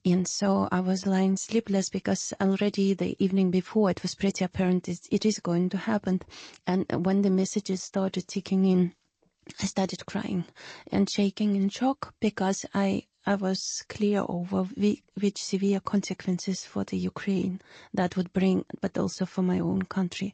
and so i was lying sleepless because already the evening before it was pretty apparent it, it is going to happen and when the messages started ticking in i started crying and shaking in shock because i I was clear over vi- which severe consequences for the Ukraine that would bring, but also for my own country.